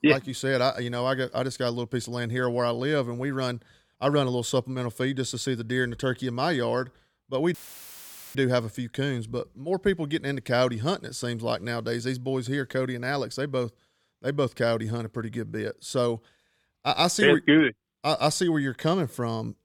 yeah. like you said, I you know I got I just got a little piece of land here where I live, and we run. I run a little supplemental feed just to see the deer and the turkey in my yard. But we do have a few coons, but more people getting into coyote hunting, it seems like nowadays. These boys here, Cody and Alex, they both they both coyote hunt a pretty good bit. So I, I see where, good. I, I see where you're coming from.